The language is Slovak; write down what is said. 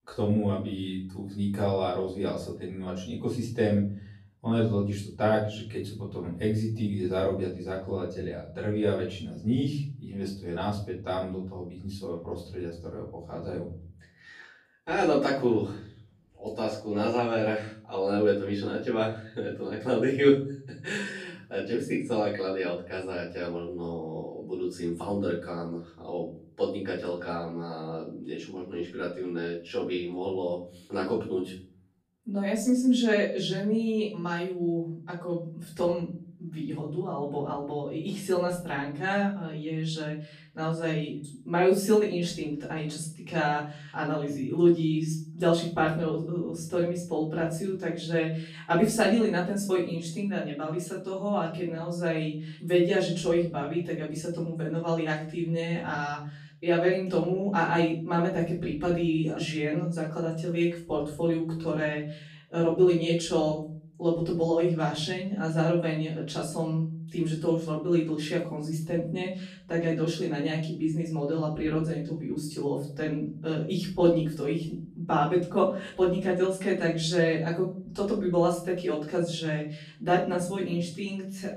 k tomu, aby tu vznikal a rozvíjal sa ten inovačný ekosystém. Ono je to totiž to tak, že keď sú potom exity, kde zarobia tí zakladatelia drvia, väčšina z nich investuje náspäť tam do toho biznisového prostredia, z ktorého pochádzajú. A ja dám takú otázku na záver, ale nebude to Mišo na teba, je to na Klaudiu. čo by si chcela Klaudia odkázať a možno budúcim founderkám alebo podnikateľkám a niečo možno inšpiratívne, čo by mohlo nakopnúť? No ja si myslím, že ženy majú ako v tom výhodu alebo, alebo ich silná stránka je, že naozaj majú silný inštinkt aj čo sa týka analýzy ľudí, ďalších partnerov, s ktorými spolupracujú, takže aby vsadili na ten svoj inštinkt a nebali sa toho a keď naozaj vedia, že čo ich baví, tak aby sa tomu venovali aktívne a ja verím tomu a aj máme také prípady žien, zakladateľiek v portfóliu, ktoré robili niečo lebo to bolo ich vášeň a zároveň časom tým, že to už robili dlhšie a konzistentne, tak aj došli na nejaký biznis model a prirodzene to vyústilo v ten eh, ich podnik, v to ich bábetko podnikateľské. Takže ako, toto by bol asi taký odkaz, že dať na svoj inštinkt